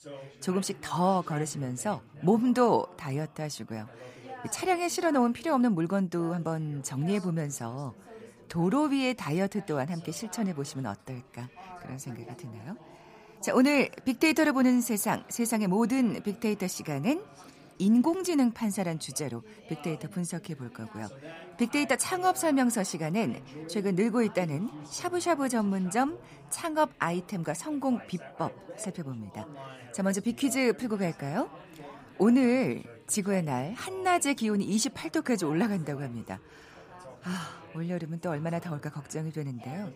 조금씩 더 걸으시면서 몸도 다이어트하시고요. 차량에 실어 놓은 필요 없는 물건도 한번 정리해 보면서 도로 위의 다이어트 또한 함께 실천해 보시면 어떨까 그런 생각이 드나요? 자, 오늘 빅데이터를 보는 세상, 세상의 모든 빅데이터 시간은 인공지능 판사란 주제로 빅데이터 분석해 볼 거고요. 빅데이터 창업 설명서 시간은 최근 늘고 있다는 샤브샤브 전문점 창업 아이템과 성공 비법 살펴봅니다. 자, 먼저 빅퀴즈 풀고 갈까요? 오늘 지구의 날, 한낮의 기온이 28도까지 올라간다고 합니다. 아, 올여름은 또 얼마나 더울까 걱정이 되는데요.